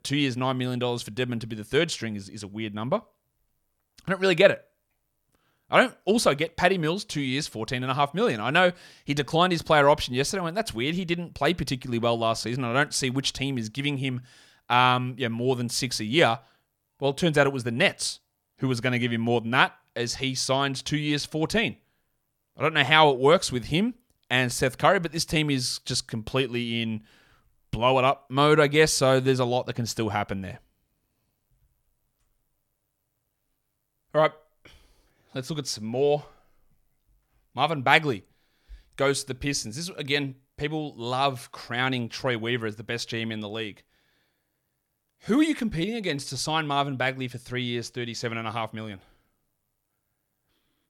two years, nine million dollars for Deadman to be the third string is, is a weird number. I don't really get it. I don't also get Paddy Mills two years, 14 and a half million. I know he declined his player option yesterday. I went, that's weird. He didn't play particularly well last season. I don't see which team is giving him um, yeah more than six a year. Well, it turns out it was the Nets who was going to give him more than that as he signs two years, 14. I don't know how it works with him and Seth Curry, but this team is just completely in blow it up mode, I guess. So there's a lot that can still happen there. All right. Let's look at some more. Marvin Bagley goes to the Pistons. This, again, people love crowning Trey Weaver as the best GM in the league. Who are you competing against to sign Marvin Bagley for three years, 37.5 million?